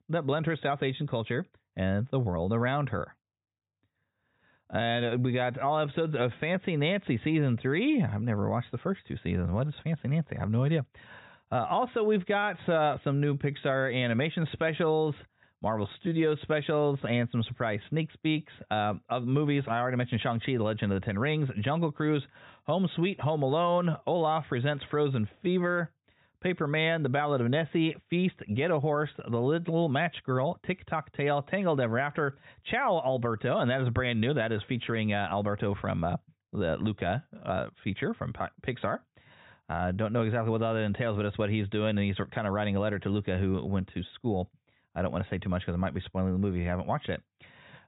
that blend her South Asian culture and the world around her. And we got all episodes of Fancy Nancy season three. I've never watched the first two seasons. What is Fancy Nancy? I have no idea. Uh, also, we've got uh, some new Pixar animation specials, Marvel Studios specials, and some surprise sneak speaks uh, of movies. I already mentioned Shang-Chi, The Legend of the Ten Rings, Jungle Cruise, Home Sweet, Home Alone, Olaf Presents Frozen Fever. Paperman, the Ballad of Nessie, Feast, Get a Horse, The Little Match Girl, Tick Tock Tale, Tangled Ever After, Chow Alberto, and that is brand new. That is featuring uh, Alberto from uh, the Luca uh, feature from Pixar. Uh, don't know exactly what that entails, but it's what he's doing, and he's kind of writing a letter to Luca, who went to school. I don't want to say too much because I might be spoiling the movie. If you haven't watched it.